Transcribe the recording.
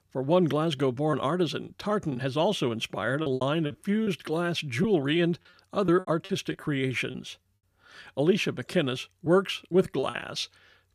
For one Glasgow born artisan, tartan has also inspired a line of fused glass jewelry and other artistic creations. Alicia McInnes works with glass,